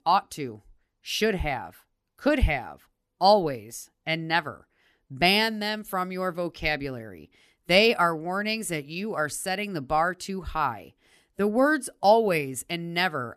ought to. Should have, could have, always, and never. Ban them from your vocabulary. They are warnings that you are setting the bar too high. The words always and never